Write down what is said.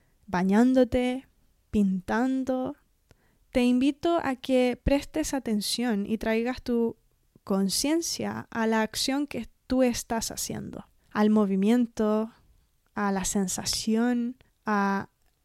bañándote, pintando, te invito a que prestes atención y traigas tu conciencia a la acción que tú estás haciendo, al movimiento, a la sensación, a